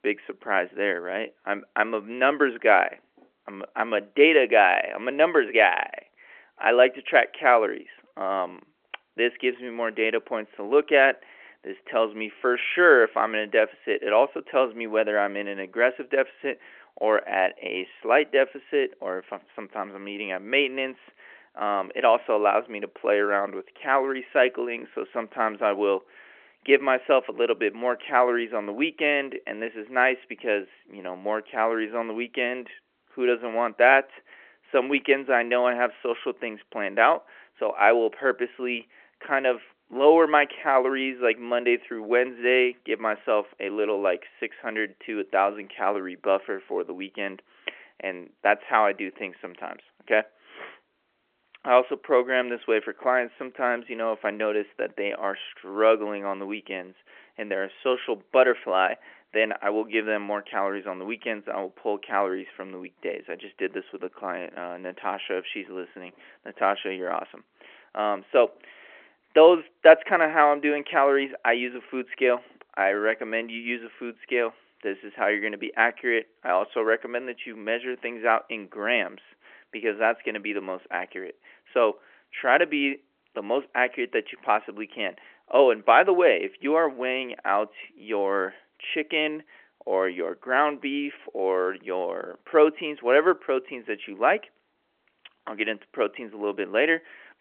Big surprise there, right? I'm, I'm a numbers guy, I'm, I'm a data guy, I'm a numbers guy. I like to track calories. Um, this gives me more data points to look at. This tells me for sure if I'm in a deficit. It also tells me whether I'm in an aggressive deficit or at a slight deficit, or if I'm, sometimes I'm eating at maintenance. Um, it also allows me to play around with calorie cycling. So sometimes I will give myself a little bit more calories on the weekend. And this is nice because, you know, more calories on the weekend, who doesn't want that? Some weekends I know I have social things planned out. So I will purposely kind of. Lower my calories like Monday through Wednesday. Give myself a little like 600 to 1,000 calorie buffer for the weekend, and that's how I do things sometimes. Okay. I also program this way for clients sometimes. You know, if I notice that they are struggling on the weekends and they're a social butterfly, then I will give them more calories on the weekends. I will pull calories from the weekdays. I just did this with a client, uh, Natasha. If she's listening, Natasha, you're awesome. Um, so. Those, that's kind of how I'm doing calories. I use a food scale. I recommend you use a food scale. This is how you're going to be accurate. I also recommend that you measure things out in grams because that's going to be the most accurate. So try to be the most accurate that you possibly can. Oh, and by the way, if you are weighing out your chicken or your ground beef or your proteins, whatever proteins that you like, I'll get into proteins a little bit later,